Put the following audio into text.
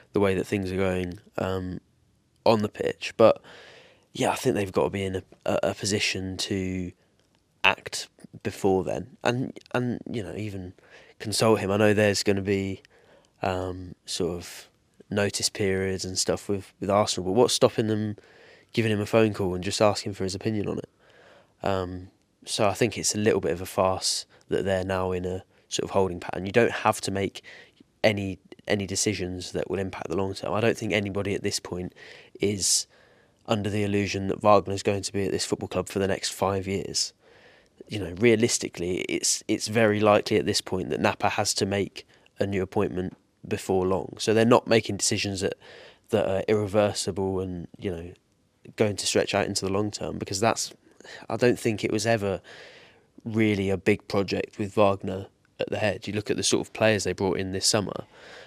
the way that things are going um, on the pitch. But yeah, I think they've got to be in a, a, a position to act. Before then, and and you know even consult him. I know there's going to be um, sort of notice periods and stuff with with Arsenal. But what's stopping them giving him a phone call and just asking for his opinion on it? Um, so I think it's a little bit of a farce that they're now in a sort of holding pattern. You don't have to make any any decisions that will impact the long term. I don't think anybody at this point is under the illusion that Wagner is going to be at this football club for the next five years you know realistically it's it's very likely at this point that napa has to make a new appointment before long so they're not making decisions that, that are irreversible and you know going to stretch out into the long term because that's i don't think it was ever really a big project with wagner at the head you look at the sort of players they brought in this summer